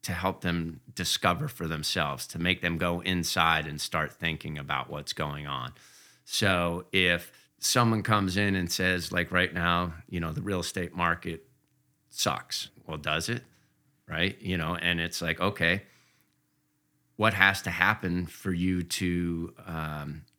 to help them discover for themselves to make them go inside and start thinking about what's going on so if someone comes in and says like right now you know the real estate market sucks well does it right you know and it's like okay what has to happen for you to um